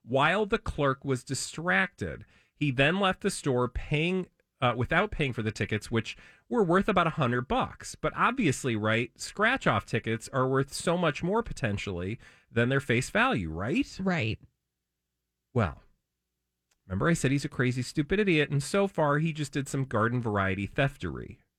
while the clerk was distracted. He then left the store paying. Uh, without paying for the tickets, which were worth about a hundred bucks, but obviously, right, scratch off tickets are worth so much more potentially than their face value, right? Right. Well, remember I said he's a crazy stupid idiot, and so far he just did some garden variety theftery.